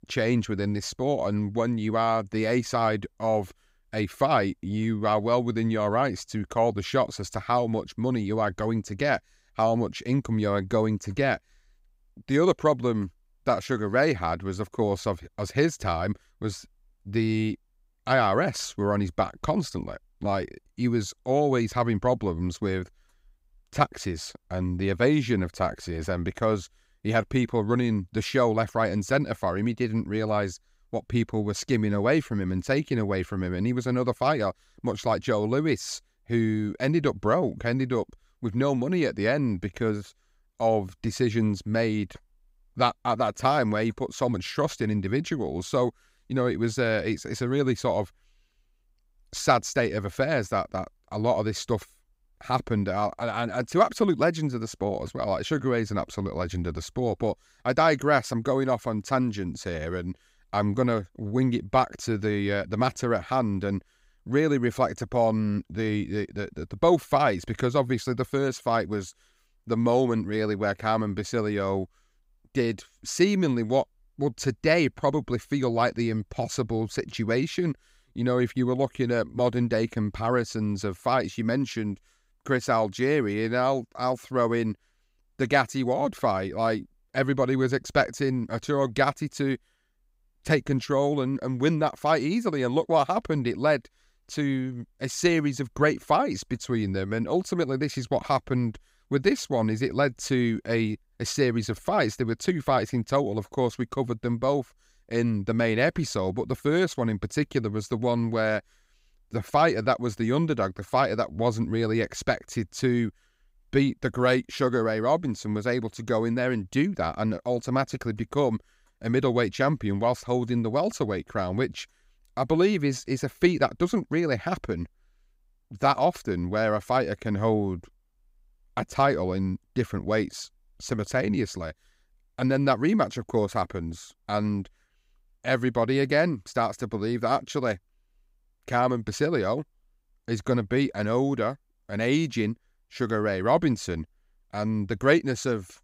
change within this sport. And when you are the A side of a fight you are well within your rights to call the shots as to how much money you are going to get how much income you are going to get the other problem that sugar ray had was of course of as his time was the IRS were on his back constantly like he was always having problems with taxes and the evasion of taxes and because he had people running the show left right and center for him he didn't realize what people were skimming away from him and taking away from him, and he was another fighter, much like Joe Lewis, who ended up broke, ended up with no money at the end because of decisions made that at that time where he put so much trust in individuals. So you know it was a it's it's a really sort of sad state of affairs that that a lot of this stuff happened and, and, and to absolute legends of the sport as well, like Sugar is an absolute legend of the sport. But I digress. I'm going off on tangents here and. I'm gonna wing it back to the uh, the matter at hand and really reflect upon the the, the, the the both fights because obviously the first fight was the moment really where Carmen Basilio did seemingly what would today probably feel like the impossible situation. You know, if you were looking at modern day comparisons of fights, you mentioned Chris Algieri, and I'll I'll throw in the Gatti Ward fight. Like everybody was expecting a tour Gatti to take control and, and win that fight easily and look what happened it led to a series of great fights between them and ultimately this is what happened with this one is it led to a, a series of fights there were two fights in total of course we covered them both in the main episode but the first one in particular was the one where the fighter that was the underdog the fighter that wasn't really expected to beat the great sugar ray robinson was able to go in there and do that and automatically become a middleweight champion whilst holding the welterweight crown, which i believe is, is a feat that doesn't really happen that often, where a fighter can hold a title in different weights simultaneously. and then that rematch, of course, happens, and everybody again starts to believe that actually carmen basilio is going to beat an older, an ageing sugar ray robinson. and the greatness of